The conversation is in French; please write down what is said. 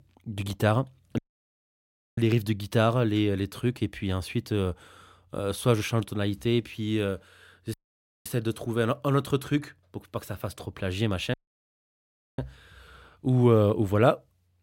Du guitare les riffs de guitare, les, les trucs et puis ensuite euh, euh, soit je change de tonalité et puis euh, j'essaie de trouver un, un autre truc pour pas que ça fasse trop plagié machin ou, euh, ou voilà